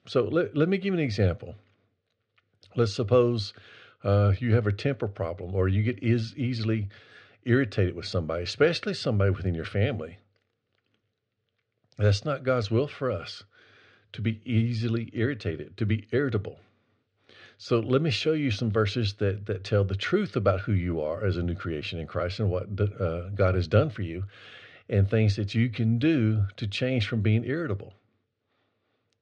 So let, let me give you an example. Let's suppose uh, you have a temper problem or you get is easily irritated with somebody, especially somebody within your family. That's not God's will for us to be easily irritated, to be irritable. So let me show you some verses that, that tell the truth about who you are as a new creation in Christ and what the, uh, God has done for you and things that you can do to change from being irritable